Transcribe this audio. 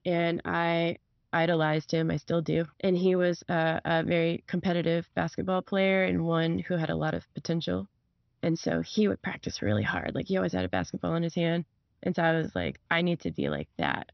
and I idolized him. I still do. And he was a, a very competitive basketball player and one who had a lot of potential. And so he would practice really hard. Like he always had a basketball in his hand. And so I was like, I need to be like that